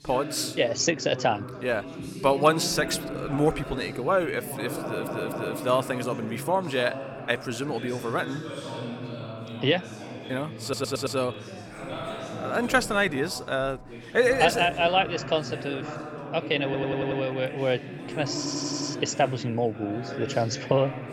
pods. Yeah, six at a time. Yeah, but once six more people need to go out, if if the, if the other thing has not been reformed yet, I presume it will be overwritten. Yeah, you know so interesting ideas uh, is I, I, I like this concept of okay now we're, we're we're kind of establishing more rules for the transporter